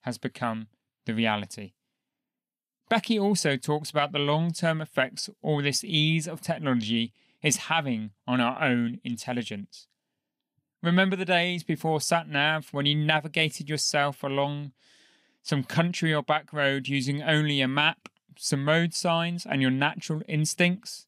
has become the reality. Becky also talks about the long term effects all this ease of technology is having on our own intelligence. Remember the days before SatNav when you navigated yourself along some country or back road using only a map, some road signs, and your natural instincts?